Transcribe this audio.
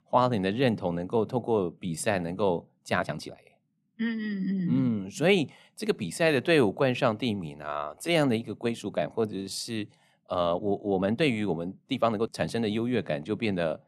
花莲的认同，能够透过比赛能够加强起来。嗯嗯嗯嗯，嗯所以这个比赛的队伍冠上地名啊，这样的一个归属感，或者是。呃，我我们对于我们地方能够产生的优越感就变得